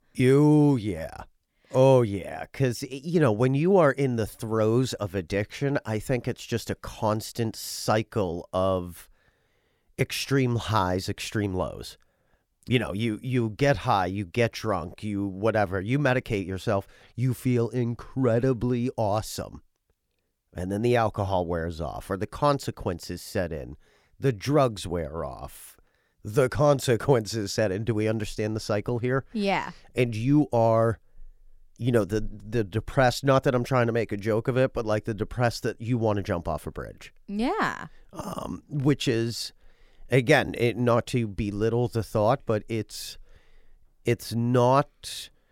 you? Oh yeah. Oh, yeah. Because, you know, when you are in the throes of addiction, I think it's just a constant cycle of extreme highs, extreme lows. You know, you, you get high, you get drunk, you whatever, you medicate yourself, you feel incredibly awesome. And then the alcohol wears off, or the consequences set in, the drugs wear off, the consequences set in. Do we understand the cycle here? Yeah. And you are. You know the the depressed. Not that I'm trying to make a joke of it, but like the depressed that you want to jump off a bridge. Yeah. Um, which is, again, it, not to belittle the thought, but it's it's not.